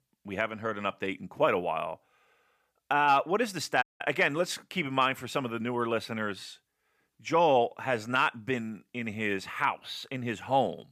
We haven't heard an update in quite a while. Uh what is the stat? Again, let's keep in mind for some of the newer listeners Joel has not been in his house, in his home,